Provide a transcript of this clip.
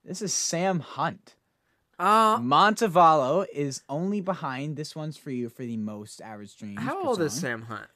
This is Sam Hunt. Ah. Uh, Montevallo is only behind. This one's for you for the most average dreams. How Pizong. old is Sam Hunt?